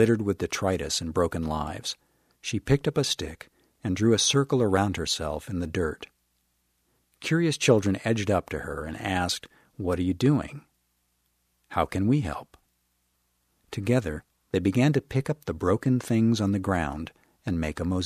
with detritus and broken lives. She picked up a stick and drew a circle around herself in the dirt. Curious children edged up to her and asked, What are you doing? How can we help? Together, they began to pick up the broken things on the ground and make a